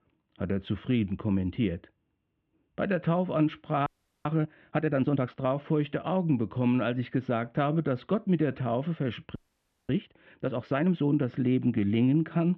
hat er zufrieden kommentiert. Bei der Taufansprache hat er dann sonntags drauf feuchte Augen bekommen, als ich gesagt habe, dass Gott mit der Taufe verspricht, dass auch seinem Sohn das Leben gelingen kann,